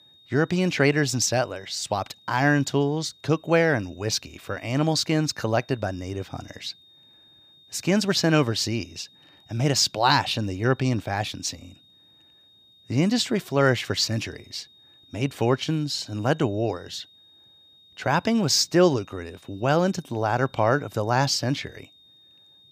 European traders and settlers swapped iron tools, cookware, and whiskey for animal skins collected by native hunters. Skins were sent overseas and made a splash in the European fashion scene. The industry flourished for centuries, made fortunes and led to wars. Trapping was still lucrative well into the latter part of the last century.